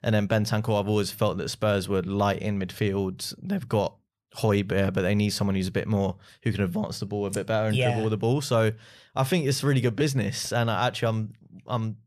and then Ben Tanko. I've always felt that Spurs were light in midfield, they've got hoy bear but they need someone who's a bit more who can advance the ball a bit better and yeah. dribble with the ball so i think it's really good business and I, actually i'm I'm